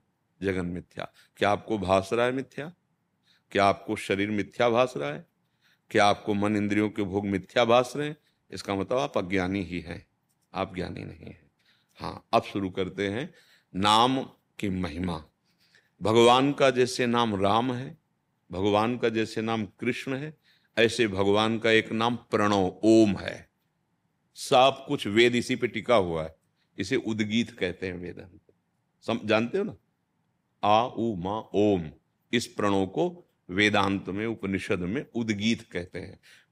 जगन मिथ्या क्या आपको भास रहा है मिथ्या क्या आपको शरीर मिथ्या भास रहा है क्या आपको मन इंद्रियों के भोग मिथ्या भास रहे हैं इसका मतलब आप अज्ञानी ही हैं आप ज्ञानी नहीं हैं हाँ अब शुरू करते हैं नाम की महिमा भगवान का जैसे नाम राम है भगवान का जैसे नाम कृष्ण है ऐसे भगवान का एक नाम प्रणव ओम है साफ कुछ वेद इसी पे टिका हुआ है इसे उदगीत कहते हैं वेद अंत जानते हो ना आ उ मा ओम इस प्रणो को वेदांत में उपनिषद में उदगीत कहते हैं